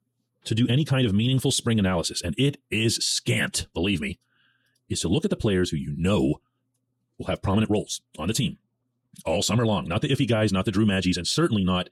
to do any kind of meaningful spring analysis and it is scant believe me is to look at the players who you know will have prominent roles on the team all summer long not the iffy guys not the drew maggies and certainly not